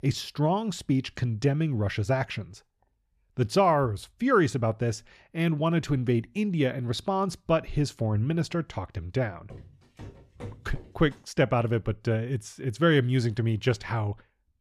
a strong speech condemning russia's actions the tsar was furious about this and wanted to invade india in response but his foreign minister talked him down Qu- quick step out of it but uh, it's it's very amusing to me just how